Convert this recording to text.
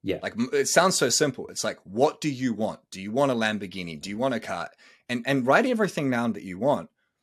Yeah, like it sounds so simple. It's like, what do you want? Do you want a Lamborghini? Do you want a car? And and write everything down that you want,